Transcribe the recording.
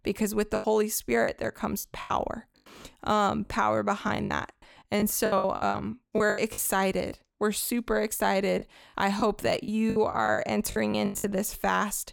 because with the Holy Spirit, there comes power, um, power behind that. And so um, we're excited. We're super excited. I hope that you are entering into this fast